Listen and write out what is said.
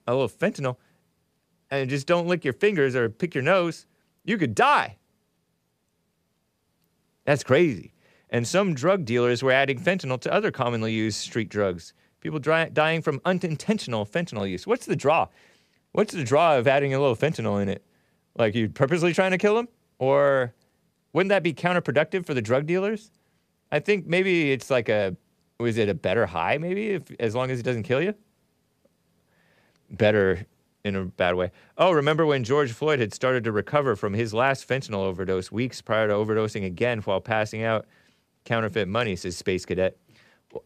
a little fentanyl and you just don't lick your fingers or pick your nose, you could die. That's crazy. And some drug dealers were adding fentanyl to other commonly used street drugs. People dry- dying from unintentional fentanyl use. What's the draw? What's the draw of adding a little fentanyl in it? Like, you're purposely trying to kill them? Or wouldn't that be counterproductive for the drug dealers? I think maybe it's like a was it a better high maybe if, as long as it doesn't kill you? Better in a bad way. Oh, remember when George Floyd had started to recover from his last fentanyl overdose weeks prior to overdosing again while passing out counterfeit money says Space Cadet. Well,